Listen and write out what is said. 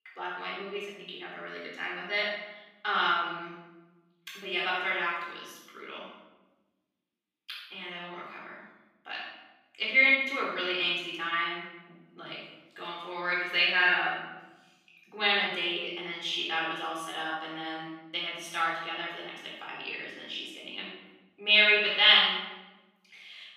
black and white movies i think you'd have a really good time with it um but yeah that third act was brutal and i won't recover but if you're into a really angsty time like going forward because they had um went on a date and then she thought it was all set up and then they had to star together for the next like five years and then she's getting married but then